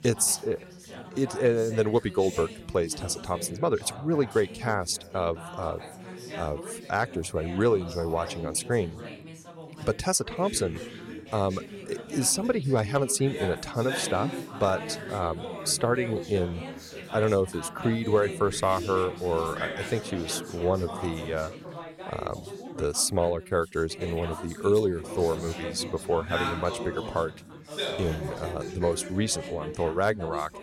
it's it, it and then Whoopi Goldberg plays Tessa Thompson's mother. It's a really great cast of of of actors who I really enjoy watching on screen. But Tessa Thompson um, is somebody who I haven't seen in a ton of stuff, but um, starting in. I don't know if it was Creed where I first saw her, or I think she was one of the, uh, um, the smaller characters in one of the earlier Thor movies before having a much bigger part in uh, the most recent one, Thor Ragnarok.